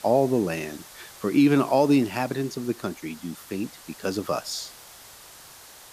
all the land, for even all the inhabitants of the country do faint because of us.